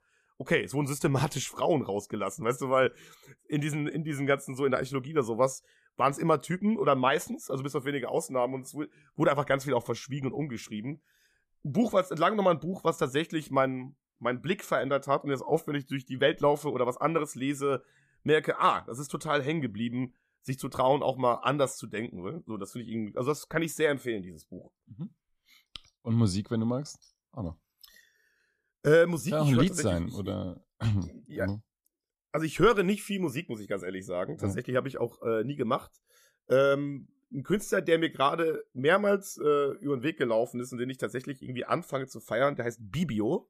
Okay, es wurden systematisch Frauen rausgelassen, weißt du, weil in diesen, in diesen ganzen, so in der Archäologie oder sowas, waren es immer Typen oder meistens, also bis auf wenige Ausnahmen, und es wurde einfach ganz viel auch verschwiegen und umgeschrieben. Ein Buch, was entlang nochmal ein Buch, was tatsächlich meinen, meinen Blick verändert hat und jetzt oft, wenn ich durch die Welt laufe oder was anderes lese, merke, ah, das ist total hängen geblieben, sich zu trauen, auch mal anders zu denken, weh? so, das ich also das kann ich sehr empfehlen, dieses Buch. Und Musik, wenn du magst? aber ah, äh, Musik. Ich sein oder ja. Also ich höre nicht viel Musik, muss ich ganz ehrlich sagen. Tatsächlich habe ich auch äh, nie gemacht. Ähm, ein Künstler, der mir gerade mehrmals äh, über den Weg gelaufen ist und den ich tatsächlich irgendwie anfange zu feiern, der heißt Bibio.